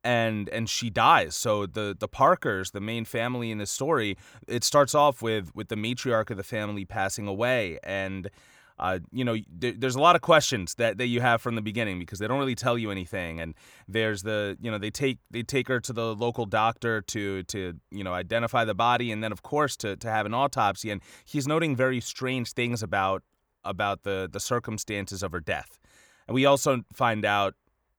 and and she dies. So the the Parkers, the main family in this story, it starts off with with the matriarch of the family passing away and. Uh, you know there's a lot of questions that, that you have from the beginning because they don't really tell you anything and there's the you know they take they take her to the local doctor to to you know identify the body and then of course to, to have an autopsy and he's noting very strange things about about the the circumstances of her death and we also find out